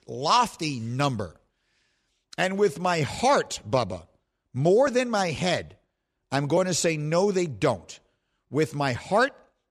lofty number? And with my heart, Bubba, more than my head, I'm going to say no, they don't. With my heart,